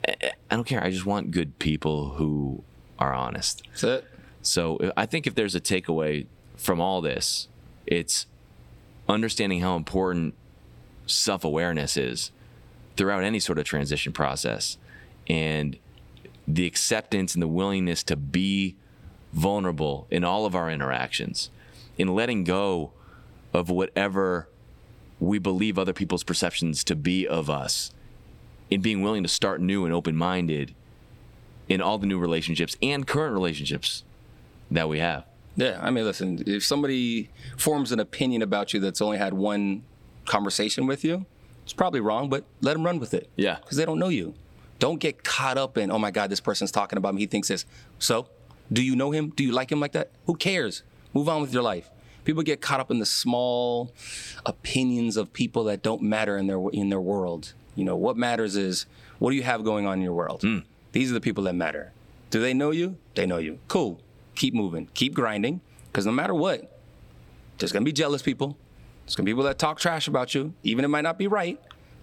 I don't care. I just want good people who are honest. That's it. So I think if there's a takeaway from all this, it's understanding how important self awareness is throughout any sort of transition process and the acceptance and the willingness to be vulnerable in all of our interactions, in letting go of whatever. We believe other people's perceptions to be of us in being willing to start new and open minded in all the new relationships and current relationships that we have. Yeah, I mean, listen, if somebody forms an opinion about you that's only had one conversation with you, it's probably wrong, but let them run with it. Yeah. Because they don't know you. Don't get caught up in, oh my God, this person's talking about me. He thinks this. So, do you know him? Do you like him like that? Who cares? Move on with your life. People get caught up in the small, Opinions of people that don't matter in their in their world. You know what matters is what do you have going on in your world. Mm. These are the people that matter. Do they know you? They know you. Cool. Keep moving. Keep grinding. Because no matter what, there's gonna be jealous people. There's gonna be people that talk trash about you. Even if it might not be right.